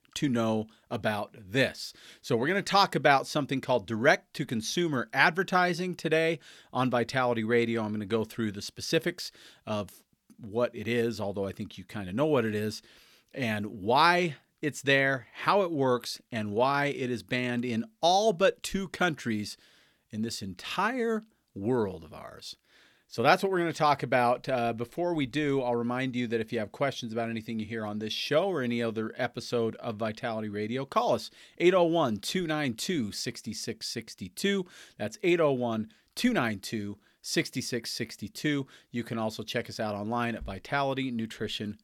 to know about this so we're going to talk about something called direct to consumer advertising today on vitality radio i'm going to go through the specifics of what it is although i think you kind of know what it is and why it's there how it works and why it is banned in all but two countries in this entire world of ours so that's what we're going to talk about. Uh, before we do, I'll remind you that if you have questions about anything you hear on this show or any other episode of Vitality Radio, call us 801 292 6662. That's 801 292 6662. You can also check us out online at